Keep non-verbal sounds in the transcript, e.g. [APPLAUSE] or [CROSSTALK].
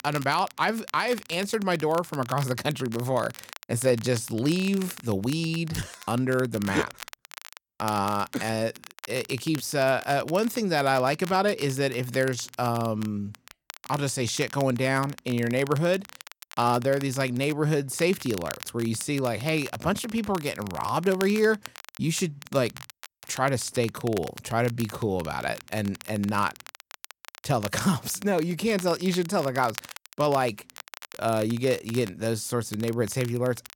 and about I've, I've answered my door from across the country before and said, just leave the weed [LAUGHS] under the mat, uh, it, it keeps, uh, uh, one thing that I like about it is that if there's, um, I'll just say shit going down in your neighborhood, uh, there are these like neighborhood safety alerts where you see like, Hey, a bunch of people are getting robbed over here. You should like, try to stay cool, try to be cool about it and, and not Tell the cops. No, you can't tell, you should tell the cops. But like uh you get you get those sorts of neighborhood safety alerts.